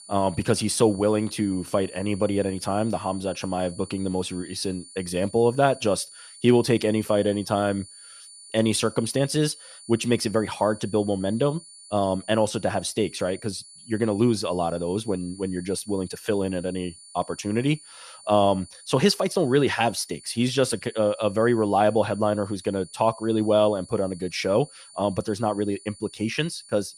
um uh, because he's so willing to fight anybody at any time. The Hamza Shamayev booking the most recent example of that, just he will take any fight anytime any circumstances, which makes it very hard to build momentum um and also to have stakes, right? Cuz you're going to lose a lot of those when when you're just willing to fill in at any opportunity um so his fights don't really have stakes he's just a, a, a very reliable headliner who's going to talk really well and put on a good show um but there's not really implications because